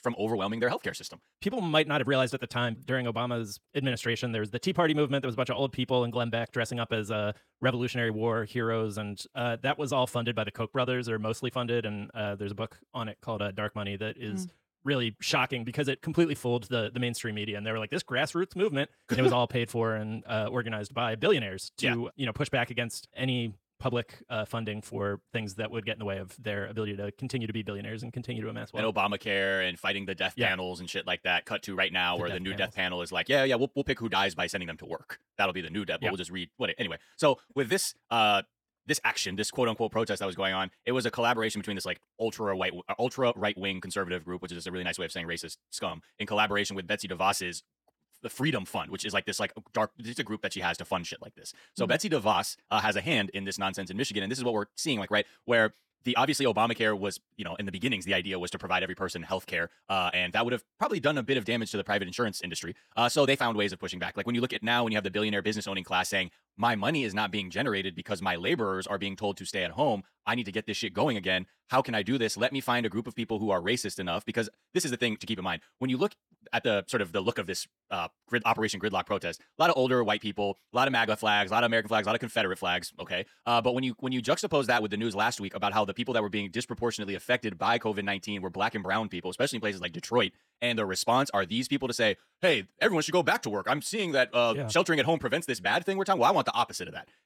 from overwhelming their healthcare system. People might not have realized at the time during Obama's administration, there was the Tea Party movement. There was a bunch of old people in Glenn Beck dressing up as uh, Revolutionary War heroes, and uh, that was all funded by the Koch brothers, or mostly funded. And uh, there's a book. On it called a uh, dark money that is mm. really shocking because it completely fooled the the mainstream media and they were like this grassroots movement and it was all paid for and uh, organized by billionaires to yeah. you know push back against any public uh, funding for. Things that would get in the way of their ability to continue to be billionaires and continue to amass wealth, and Obamacare and fighting the death panels yeah. and shit like that. Cut to right now, the where the new panels. death panel is like, yeah, yeah, we'll we'll pick who dies by sending them to work. That'll be the new death. But yeah. We'll just read what it, anyway. So with this, uh, this action, this quote-unquote protest that was going on, it was a collaboration between this like ultra white uh, ultra right wing conservative group which is just a really nice way of saying racist scum in collaboration with betsy devos's F- the freedom fund which is like this like dark it's a group that she has to fund shit like this so mm-hmm. betsy devos uh has a hand in this nonsense in michigan and this is what we're seeing like right where the obviously obamacare was you know in the beginnings the idea was to provide every person health care uh and that would have Probably done a bit of damage to the private insurance industry, uh, so they found ways of pushing back. Like when you look at now, when you have the billionaire business owning class saying, "My money is not being generated because my laborers are being told to stay at home. I need to get this shit going again. How can I do this? Let me find a group of people who are racist enough, because this is the thing to keep in mind when you look at the sort of the look of this uh, grid operation gridlock protest." A lot of older white people, a lot of MAGA flags, a lot of American flags, a lot of Confederate flags. Okay, uh, but when you when you juxtapose that with the news last week about how the people that were being disproportionately affected by COVID nineteen were black and brown people, especially in places like Detroit, and the response are these people to say, "Hey, everyone should go back to work." I'm seeing that uh, yeah. sheltering at home prevents this bad thing we're talking. Well, I want the opposite of that.